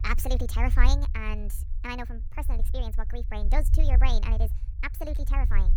absolutely terrifying and and I know from personal experience what grief brain does to your brain and it is absolutely terrifying.